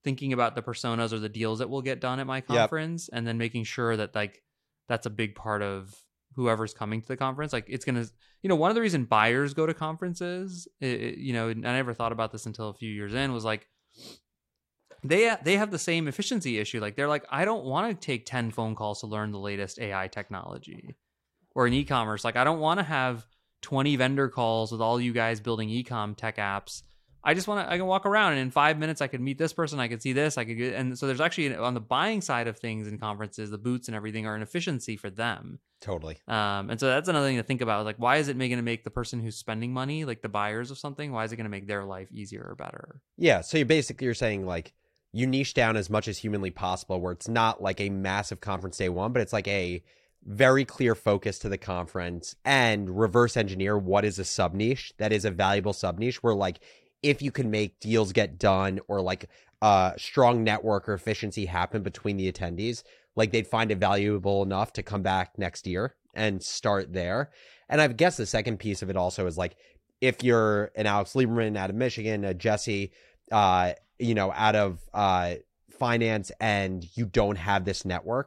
thinking about the personas or the deals that will get done at my conference yep. and then making sure that like that's a big part of whoever's coming to the conference like it's going to you know one of the reason buyers go to conferences it, it, you know and I never thought about this until a few years in was like they ha- they have the same efficiency issue like they're like I don't want to take 10 phone calls to learn the latest AI technology or an e-commerce like I don't want to have 20 vendor calls with all you guys building e-com tech apps I just want to... I can walk around and in five minutes I could meet this person, I could see this, I could... Get, and so there's actually on the buying side of things in conferences, the boots and everything are an efficiency for them. Totally. Um, and so that's another thing to think about. Like, why is it making to make the person who's spending money, like the buyers of something, why is it going to make their life easier or better? Yeah. So you basically, you're saying like you niche down as much as humanly possible where it's not like a massive conference day one, but it's like a very clear focus to the conference and reverse engineer what is a sub-niche that is a valuable sub-niche where like if you can make deals get done or like a uh, strong network or efficiency happen between the attendees, like they'd find it valuable enough to come back next year and start there. And I have guess the second piece of it also is like if you're an Alex Lieberman out of Michigan, a Jesse, uh, you know, out of uh finance and you don't have this